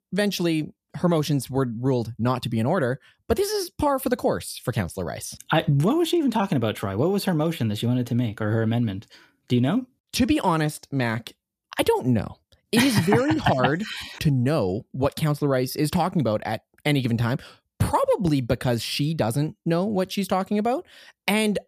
eventually her motions were ruled not to be in order. But this is par for the course for Councillor Rice. I, what was she even talking about, Troy? What was her motion that she wanted to make or her amendment? Do you know? To be honest, Mac, I don't know. it is very hard to know what Councillor Rice is talking about at any given time, probably because she doesn't know what she's talking about. And